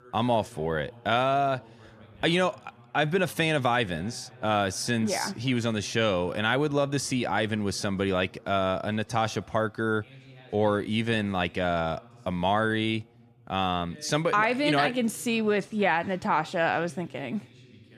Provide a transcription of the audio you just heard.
I'm all for it. Uh, you know, I've been a fan of Ivan's uh, since yeah. he was on the show, and I would love to see Ivan with somebody like uh, a Natasha Parker or even like uh, a Amari. Um, somebody Ivan you know, I, I can see with yeah Natasha. I was thinking.